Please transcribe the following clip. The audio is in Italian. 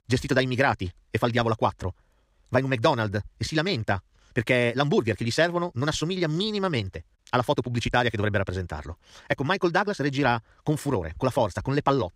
gestito da immigrati e fa il diavolo a quattro. Va in un McDonald's e si lamenta perché l'hamburger che gli servono non assomiglia minimamente alla foto pubblicitaria che dovrebbe rappresentarlo. Ecco, Michael Douglas regirà con furore, con la forza, con le